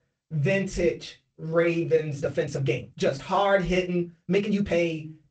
vintage Ravens defensive game, just hard hitting, making you pay